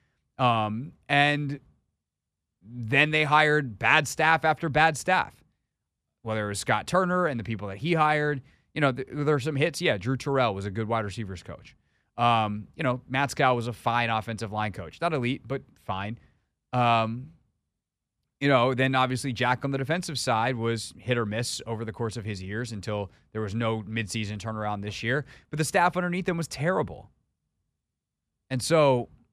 Um, and. Then they hired bad staff after bad staff. Whether it was Scott Turner and the people that he hired. You know, th- there were some hits. Yeah, Drew Terrell was a good wide receivers coach. Um, you know, Matt Scow was a fine offensive line coach. Not elite, but fine. Um, you know, then obviously Jack on the defensive side was hit or miss over the course of his years until there was no midseason turnaround this year. But the staff underneath them was terrible. And so...